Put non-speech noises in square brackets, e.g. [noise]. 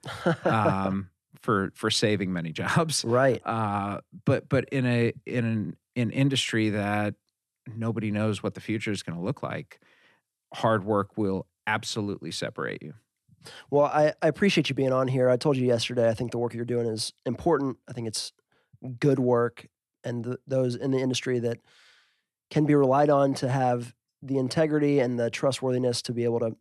[laughs] um, for for saving many jobs right uh, but but in a in an in industry that nobody knows what the future is going to look like Hard work will absolutely separate you. Well I, I appreciate you being on here. I told you yesterday I think the work you're doing is important. I think it's good work and the, those in the industry that can be relied on to have the integrity and the trustworthiness to be able to